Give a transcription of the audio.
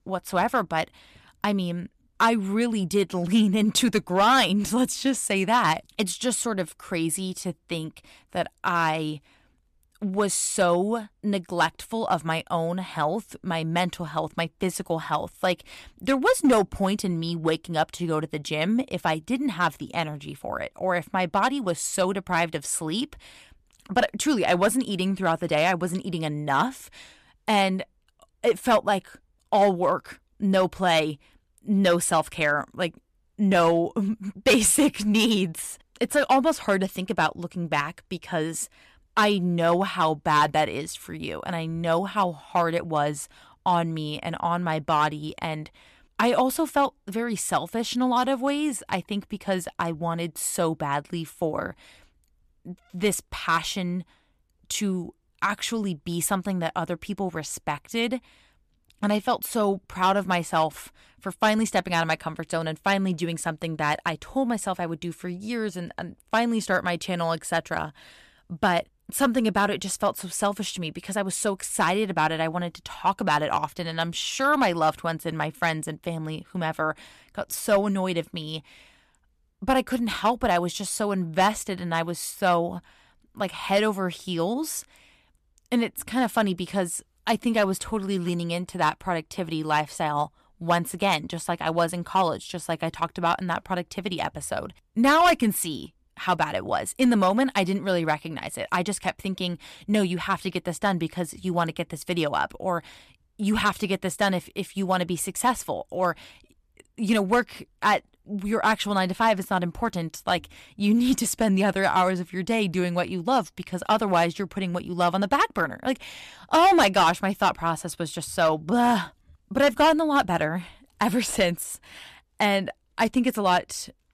whatsoever, but I mean, I really did lean into the grind. Let's just say that. It's just sort of crazy to think that I was so neglectful of my own health, my mental health, my physical health. Like, there was no point in me waking up to go to the gym if I didn't have the energy for it or if my body was so deprived of sleep. But truly, I wasn't eating throughout the day, I wasn't eating enough. And it felt like all work, no play. No self care, like no basic needs. It's almost hard to think about looking back because I know how bad that is for you, and I know how hard it was on me and on my body. And I also felt very selfish in a lot of ways. I think because I wanted so badly for this passion to actually be something that other people respected and i felt so proud of myself for finally stepping out of my comfort zone and finally doing something that i told myself i would do for years and, and finally start my channel etc but something about it just felt so selfish to me because i was so excited about it i wanted to talk about it often and i'm sure my loved ones and my friends and family whomever got so annoyed of me but i couldn't help it i was just so invested and i was so like head over heels and it's kind of funny because i think i was totally leaning into that productivity lifestyle once again just like i was in college just like i talked about in that productivity episode now i can see how bad it was in the moment i didn't really recognize it i just kept thinking no you have to get this done because you want to get this video up or you have to get this done if, if you want to be successful or you know work at your actual 9 to 5 is not important like you need to spend the other hours of your day doing what you love because otherwise you're putting what you love on the back burner like oh my gosh my thought process was just so blah. but i've gotten a lot better ever since and i think it's a lot